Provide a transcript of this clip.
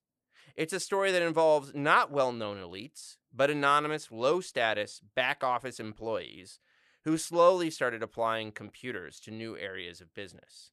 It's a story that involves not well known elites, but anonymous, low status back office employees who slowly started applying computers to new areas of business.